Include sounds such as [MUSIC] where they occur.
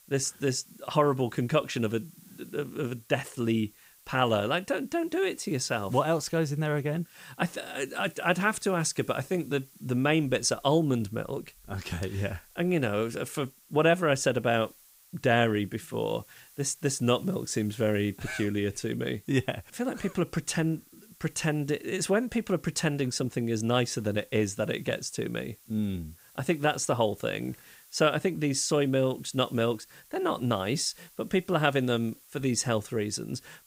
this this horrible concoction of a of a deathly pallor like don't don't do it to yourself what else goes in there again i th- I'd, I'd have to ask her but i think the the main bits are almond milk okay yeah and you know for whatever i said about Dairy before this. This nut milk seems very peculiar to me. [LAUGHS] yeah, I feel like people are pretend pretending. It, it's when people are pretending something is nicer than it is that it gets to me. Mm. I think that's the whole thing. So I think these soy milks, nut milks, they're not nice, but people are having them for these health reasons.